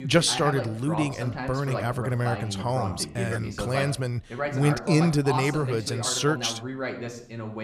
just started looting and burning African Americans' homes. And sure. Klansmen went into the neighborhoods and searched,